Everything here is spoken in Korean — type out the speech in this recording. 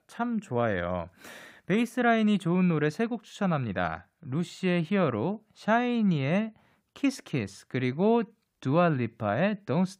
참 좋아해요. 베이스 라인이 좋은 노래 세곡 추천합니다. 루시의 히어로, 샤이니의 키스키스, 키스, 그리고 두아리파의 Don't